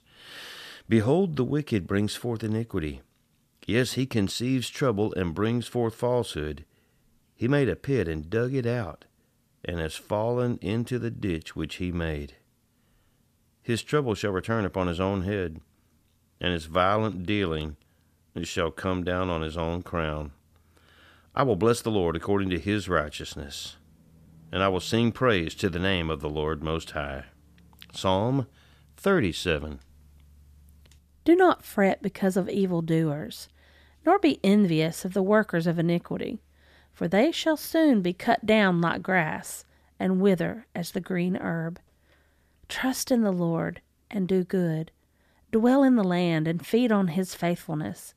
Behold, the wicked brings forth iniquity. Yes, he conceives trouble and brings forth falsehood. He made a pit and dug it out and has fallen into the ditch which he made. His trouble shall return upon his own head and his violent dealing shall come down on his own crown I will bless the Lord according to his righteousness and I will sing praise to the name of the Lord most high psalm 37 Do not fret because of evil doers nor be envious of the workers of iniquity for they shall soon be cut down like grass and wither as the green herb Trust in the Lord, and do good. Dwell in the land, and feed on his faithfulness.